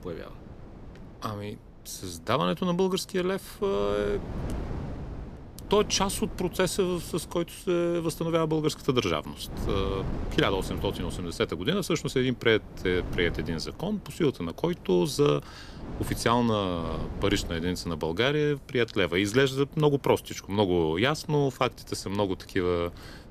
появява. Ами, създаването на българския лев а, е. Той е част от процеса, с който се възстановява българската държавност. 1880 г. всъщност един прият, е един прият един закон, по силата на който за. Официална парична единица на България, приятлева. Лева, изглежда много простичко, много ясно. Фактите са много такива,